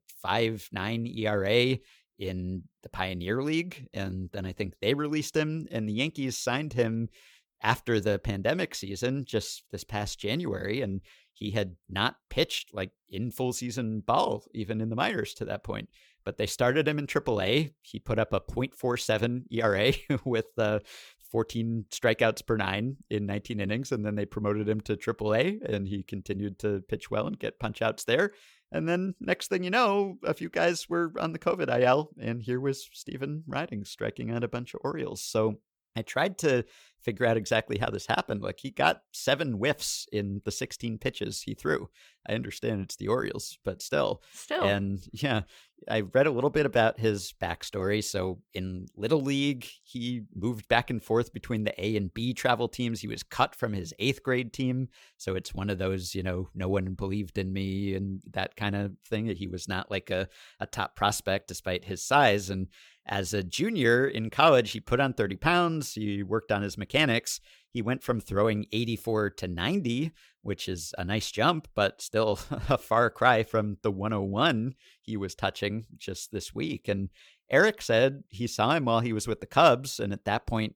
Five nine ERA in the Pioneer League, and then I think they released him, and the Yankees signed him after the pandemic season, just this past January, and he had not pitched like in full season ball, even in the Minors to that point. But they started him in Triple A. He put up a 0.47 ERA with uh, fourteen strikeouts per nine in nineteen innings, and then they promoted him to Triple A, and he continued to pitch well and get punch outs there. And then next thing you know, a few guys were on the COVID IL, and here was Stephen riding, striking out a bunch of Orioles. So I tried to. Figure out exactly how this happened. Like, he got seven whiffs in the 16 pitches he threw. I understand it's the Orioles, but still. Still. And yeah, I read a little bit about his backstory. So, in Little League, he moved back and forth between the A and B travel teams. He was cut from his eighth grade team. So, it's one of those, you know, no one believed in me and that kind of thing. He was not like a, a top prospect despite his size. And as a junior in college, he put on 30 pounds, he worked on his mechanics. Mechanics. He went from throwing 84 to 90, which is a nice jump, but still a far cry from the 101 he was touching just this week. And Eric said he saw him while he was with the Cubs. And at that point,